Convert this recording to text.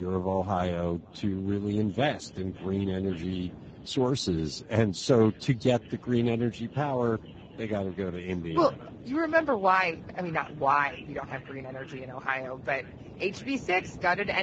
of Ohio to really invest in green energy sources, and so to get the green energy power, they got to go to Indiana. Well, you remember why? I mean, not why we don't have green energy in Ohio, but HB six gutted